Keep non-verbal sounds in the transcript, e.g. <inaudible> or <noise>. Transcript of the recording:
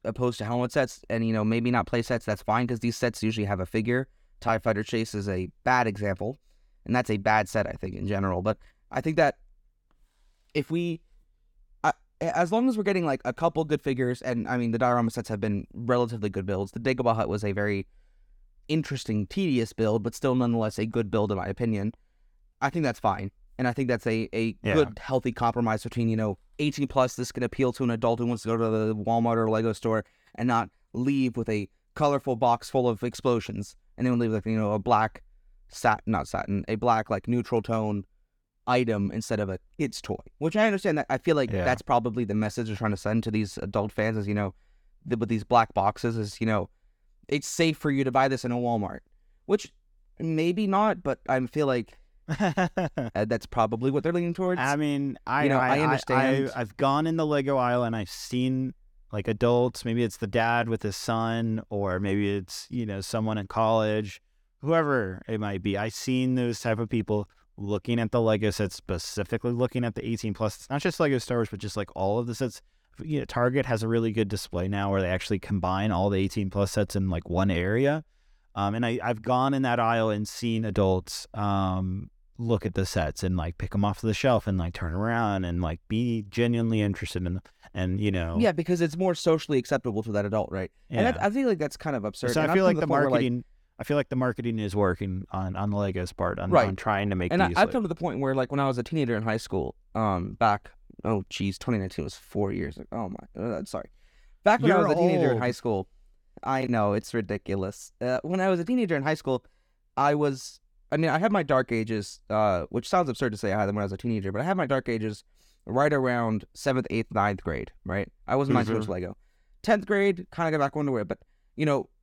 opposed to helmet sets, and you know maybe not play sets, that's fine because these sets usually have a figure. Tie Fighter Chase is a bad example, and that's a bad set I think in general. But I think that if we, I, as long as we're getting like a couple good figures, and I mean the diorama sets have been relatively good builds. The Dagobah Hut was a very interesting tedious build but still nonetheless a good build in my opinion i think that's fine and i think that's a a yeah. good healthy compromise between you know 18 plus this can appeal to an adult who wants to go to the walmart or lego store and not leave with a colorful box full of explosions and then leave with, like you know a black sat not satin a black like neutral tone item instead of a it's toy which i understand that i feel like yeah. that's probably the message they're trying to send to these adult fans as you know the, with these black boxes is you know it's safe for you to buy this in a Walmart, which maybe not, but I feel like <laughs> that's probably what they're leaning towards. I mean, I you know I, I understand. I, I, I've gone in the Lego aisle and I've seen like adults. Maybe it's the dad with his son, or maybe it's you know someone in college, whoever it might be. I've seen those type of people looking at the Lego sets specifically, looking at the eighteen plus. Not just Lego Star Wars, but just like all of the sets. You know, Target has a really good display now, where they actually combine all the eighteen plus sets in like one area. Um, and I, I've gone in that aisle and seen adults um, look at the sets and like pick them off the shelf and like turn around and like be genuinely interested in them. And you know, yeah, because it's more socially acceptable to that adult, right? Yeah. And that's, I feel like that's kind of absurd. So I feel like the, the marketing. Like... I feel like the marketing is working on on the Lego's part on, right. on trying to make. And I've come like... to the point where, like, when I was a teenager in high school, um, back oh geez 2019 was four years ago. oh my uh, sorry back when You're i was old. a teenager in high school i know it's ridiculous uh, when i was a teenager in high school i was i mean i had my dark ages uh, which sounds absurd to say i had them when i was a teenager but i had my dark ages right around seventh eighth ninth grade right i was in my first mm-hmm. lego tenth grade kind of got back on to it but you know